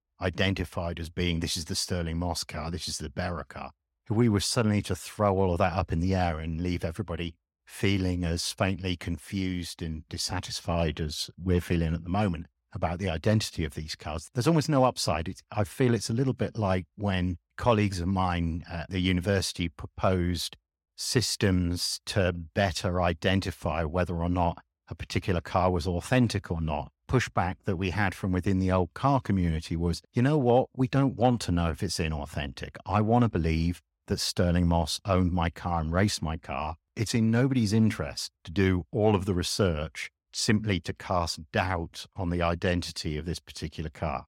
identified as being, this is the Sterling Moss car, this is the Berra car, we were suddenly to throw all of that up in the air and leave everybody feeling as faintly confused and dissatisfied as we're feeling at the moment. About the identity of these cars. There's almost no upside. It's, I feel it's a little bit like when colleagues of mine at the university proposed systems to better identify whether or not a particular car was authentic or not. Pushback that we had from within the old car community was you know what? We don't want to know if it's inauthentic. I want to believe that Sterling Moss owned my car and raced my car. It's in nobody's interest to do all of the research simply to cast doubt on the identity of this particular car